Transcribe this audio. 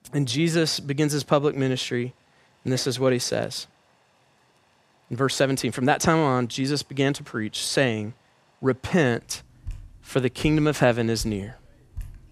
And Jesus begins his public ministry. And this is what he says in verse 17. From that time on, Jesus began to preach, saying, Repent, for the kingdom of heaven is near.